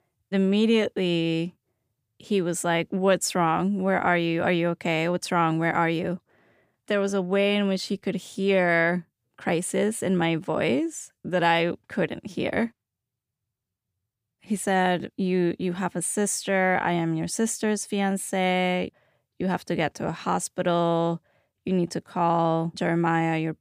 Immediately, he was like what's wrong where are you are you okay what's wrong where are you there was a way in which he could hear crisis in my voice that i couldn't hear he said you you have a sister i am your sister's fiance you have to get to a hospital you need to call jeremiah your